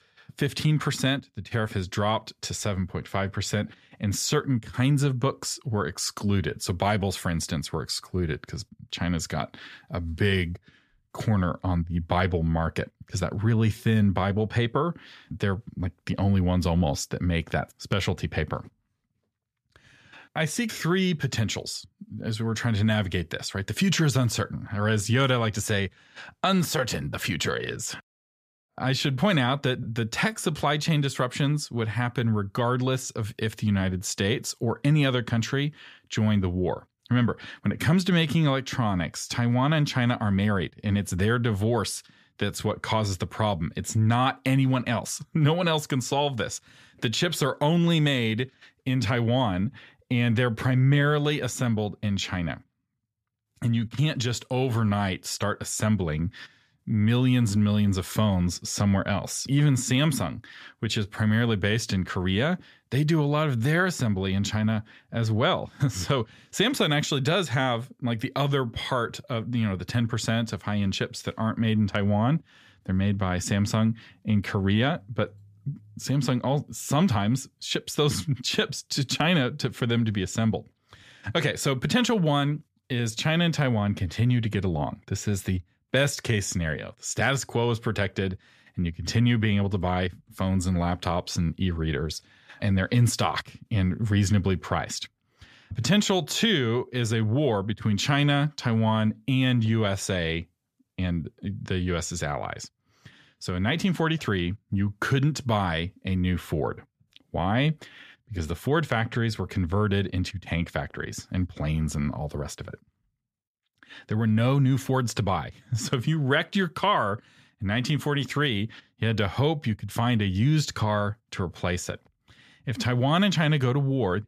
15%. The tariff has dropped to 7.5%, and certain kinds of books were excluded. So, Bibles, for instance, were excluded because China's got a big. Corner on the Bible market because that really thin Bible paper—they're like the only ones almost that make that specialty paper. I seek three potentials as we we're trying to navigate this. Right, the future is uncertain, or as Yoda like to say, "Uncertain the future is." I should point out that the tech supply chain disruptions would happen regardless of if the United States or any other country joined the war. Remember, when it comes to making electronics, Taiwan and China are married, and it's their divorce that's what causes the problem. It's not anyone else. No one else can solve this. The chips are only made in Taiwan, and they're primarily assembled in China. And you can't just overnight start assembling millions and millions of phones somewhere else even samsung which is primarily based in korea they do a lot of their assembly in china as well so samsung actually does have like the other part of you know the 10% of high end chips that aren't made in taiwan they're made by samsung in korea but samsung all sometimes ships those chips to china to for them to be assembled okay so potential one is china and taiwan continue to get along this is the Best case scenario. The status quo is protected, and you continue being able to buy phones and laptops and e readers, and they're in stock and reasonably priced. Potential two is a war between China, Taiwan, and USA and the US's allies. So in 1943, you couldn't buy a new Ford. Why? Because the Ford factories were converted into tank factories and planes and all the rest of it. There were no new Fords to buy. So, if you wrecked your car in 1943, you had to hope you could find a used car to replace it. If Taiwan and China go to war